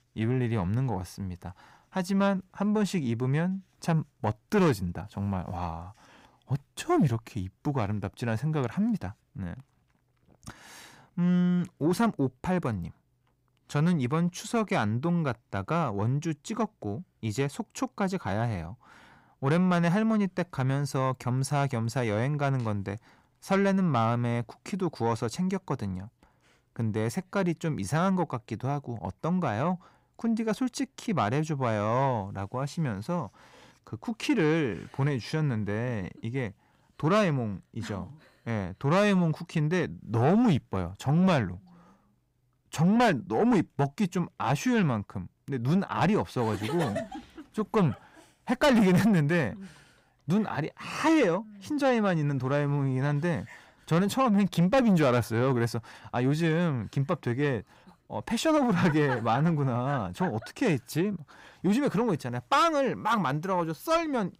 입을 일이 없는 것 같습니다 하지만 한 번씩 입으면 참 멋들어진다 정말 와 어쩜 이렇게 이쁘고 아름답지 라는 생각을 합니다 네. 음 5358번님 저는 이번 추석에 안동 갔다가 원주 찍었고 이제 속초까지 가야 해요 오랜만에 할머니 댁 가면서 겸사겸사 여행 가는 건데 설레는 마음에 쿠키도 구워서 챙겼거든요. 근데 색깔이 좀 이상한 것 같기도 하고 어떤가요? 쿤디가 솔직히 말해줘 봐요 라고 하시면서 그 쿠키를 보내주셨는데 이게 도라에몽이죠. 예 네, 도라에몽 쿠키인데 너무 이뻐요 정말로 정말 너무 이 먹기 좀 아쉬울 만큼 근데 눈알이 없어가지고 조금 헷갈리긴 했는데, 눈알이 하얘요. 흰자에만 있는 도라에몽이긴 한데, 저는 처음엔 김밥인 줄 알았어요. 그래서, 아, 요즘 김밥 되게 어 패셔너블하게 많은구나. 저 어떻게 했지? 요즘에 그런 거 있잖아요. 빵을 막 만들어가지고 썰면